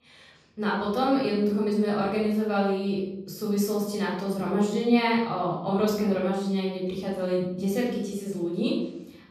No a potom jednoducho my sme organizovali v súvislosti na to zhromaždenie, obrovské zhromaždenie, kde prichádzali desiatky tisíc ľudí.